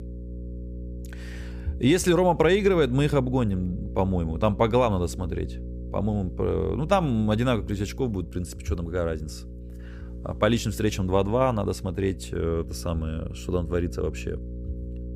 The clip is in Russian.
Если Рома проигрывает, мы их обгоним, по-моему. Там по голам надо смотреть. По-моему, про... ну там одинаково ключ будет, в принципе, что там какая разница. По личным встречам 2-2 надо смотреть, э, это самое, что там творится вообще